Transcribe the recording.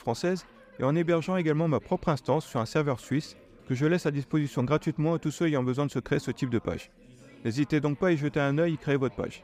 française et en hébergeant également ma propre instance sur un serveur suisse que je laisse à disposition gratuitement à tous ceux ayant besoin de se créer ce type de page. N'hésitez donc pas à y jeter un œil et créer votre page.